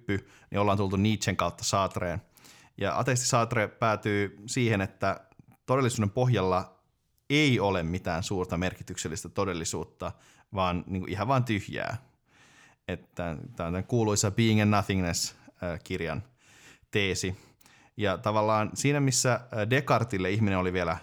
niin ollaan tultu Nietzschen kautta Saatreen. Ja ateisti Sartre päätyy siihen, että todellisuuden pohjalla ei ole mitään suurta merkityksellistä todellisuutta, vaan niin ihan vaan tyhjää. Tämä on kuuluisa Being and Nothingness-kirjan teesi ja tavallaan siinä, missä Descartille ihminen oli vielä